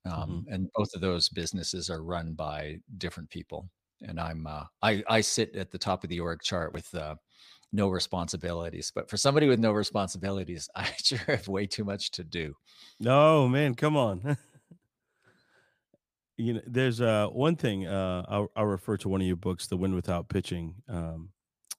um, mm-hmm. and both of those businesses are run by different people and i'm uh, I, I sit at the top of the org chart with uh, no responsibilities but for somebody with no responsibilities i sure have way too much to do no oh, man come on you know there's uh, one thing uh, I'll, I'll refer to one of your books the wind without pitching um,